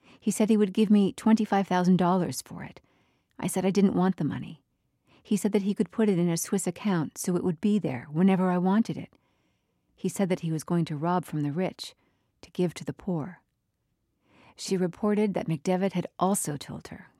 He said he would give me $25,000 for it. I said I didn't want the money. He said that he could put it in a Swiss account so it would be there whenever I wanted it. He said that he was going to rob from the rich to give to the poor. She reported that McDevitt had also told her